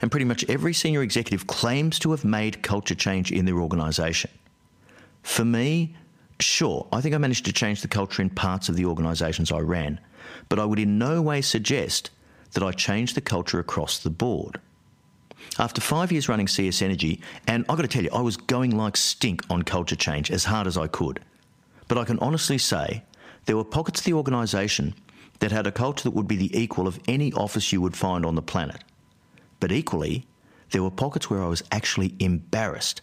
and pretty much every senior executive claims to have made culture change in their organization. For me, sure, I think I managed to change the culture in parts of the organizations I ran, but I would in no way suggest that I changed the culture across the board. After five years running CS Energy, and I've got to tell you, I was going like stink on culture change as hard as I could. But I can honestly say there were pockets of the organisation that had a culture that would be the equal of any office you would find on the planet. But equally, there were pockets where I was actually embarrassed